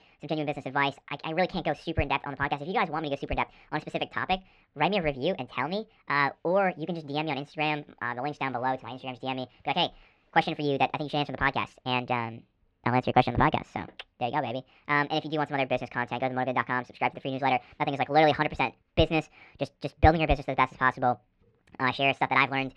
some genuine business advice. I, I really can't go super in-depth on the podcast. If you guys want me to go super in-depth on a specific topic, write me a review and tell me, uh, or you can just DM me on Instagram. Uh, the link's down below to my Instagram. Just DM me. Be like, hey, question for you that I think you should answer on the podcast, and um, I'll answer your question on the podcast. So there you go, baby. Um, and if you do want some other business content, go to themotivated.com, subscribe to the free newsletter. That thing is like literally 100% percent business just just building your business as best as possible uh, share stuff that i've learned